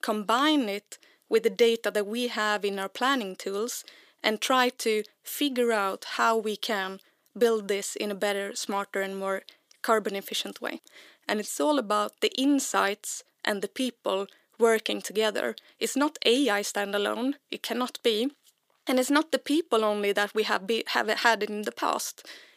combine it with the data that we have in our planning tools and try to figure out how we can build this in a better smarter and more carbon efficient way and it's all about the insights and the people working together it's not ai standalone it cannot be and it's not the people only that we have be, have had in the past